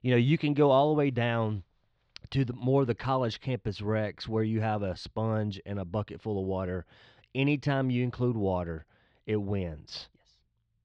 You know, you can go all the way down to the more the college campus recs where you have a sponge and a bucket full of water. Anytime you include water, it wins. Yes.